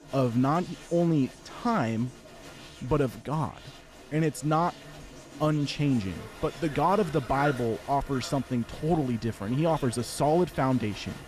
of not only time, but of God. And it's not unchanging. But the God of the Bible offers something totally different. He offers a solid foundation.